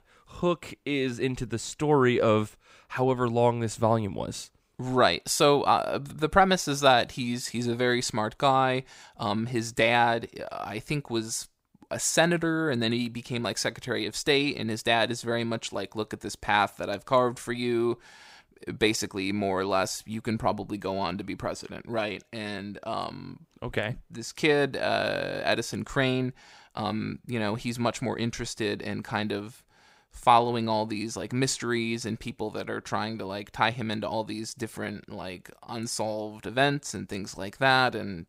hook is into the story of however long this volume was Right. So uh, the premise is that he's he's a very smart guy. Um, his dad, I think, was a senator, and then he became like Secretary of State. And his dad is very much like, "Look at this path that I've carved for you." Basically, more or less, you can probably go on to be president, right? And um, okay, this kid uh, Edison Crane, um, you know, he's much more interested in kind of following all these like mysteries and people that are trying to like tie him into all these different like unsolved events and things like that and